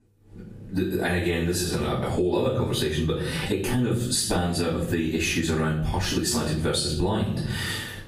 And again, this is a, a whole other conversation, but it kind of spans out of the issues around partially sighted versus blind.